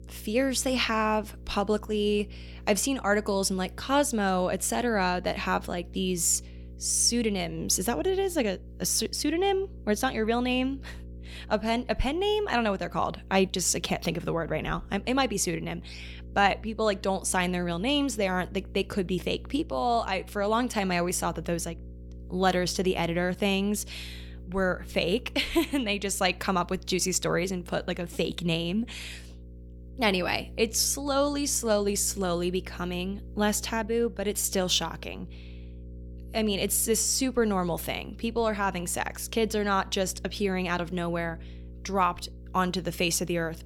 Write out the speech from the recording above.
fears they have publicly I've seen articles in like Cosmo Etc that have like these pseudonyms is that what it is like a, a pseudonym where it's not your real name a pen a pen name I don't know what they're called I just I can't think of the word right now I'm, it might be pseudonym but people like don't sign their real names they aren't like they, they could be fake people I for a long time I always thought that those like letters to the editor things were fake and they just like come up with juicy stories and put like a fake name. Anyway, it's slowly, slowly, slowly becoming less taboo, but it's still shocking. I mean, it's this super normal thing. People are having sex, kids are not just appearing out of nowhere, dropped. Onto the face of the earth